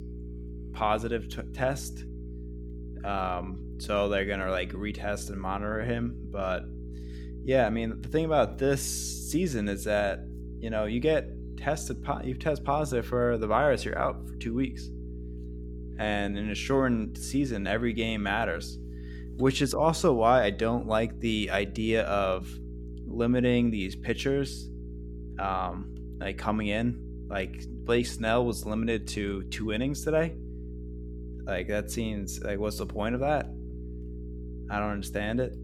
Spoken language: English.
positive t- test. Um, so they're going to like retest and monitor him. But yeah, I mean, the thing about this season is that, you know, you get tested, po- you test positive for the virus, you're out for two weeks. And in a shortened season, every game matters, which is also why I don't like the idea of limiting these pitchers. Um, like coming in, like Blake Snell was limited to two innings today. Like that seems like what's the point of that? I don't understand it.